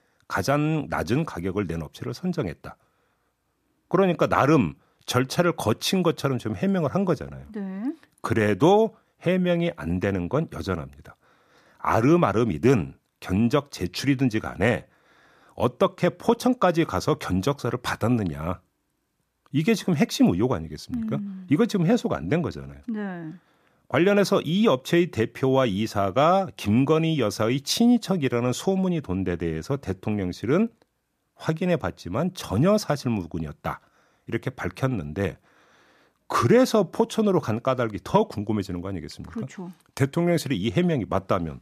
가장 낮은 가격을 낸 업체를 선정했다. 그러니까 나름 절차를 거친 것처럼 좀 해명을 한 거잖아요. 네. 그래도 해명이 안 되는 건 여전합니다. 아름아름이든 견적 제출이든지 간에 어떻게 포청까지 가서 견적서를 받았느냐. 이게 지금 핵심 의혹 아니겠습니까? 음. 이거 지금 해소가 안된 거잖아요. 네. 관련해서 이 업체의 대표와 이사가 김건희 여사의 친이척이라는 소문이 돈데 대해서 대통령실은 확인해봤지만 전혀 사실 무근이었다 이렇게 밝혔는데 그래서 포천으로 간 까닭이 더 궁금해지는 거 아니겠습니까? 그렇죠. 대통령실의 이 해명이 맞다면,